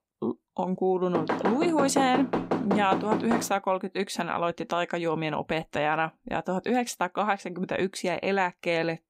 on kuulunut luihuiseen ja 1931 hän aloitti taikajuomien opettajana ja 1981 jäi eläkkeelle,